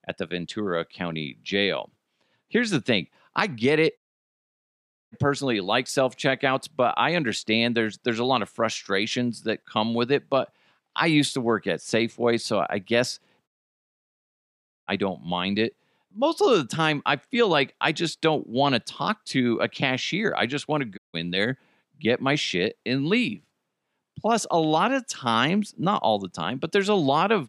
at the Ventura County Jail. Here's the thing, I get it personally like self-checkouts, but I understand there's there's a lot of frustrations that come with it, but I used to work at Safeway, so I guess I don't mind it. Most of the time, I feel like I just don't want to talk to a cashier. I just want to go in there, get my shit, and leave. Plus, a lot of times, not all the time, but there's a lot of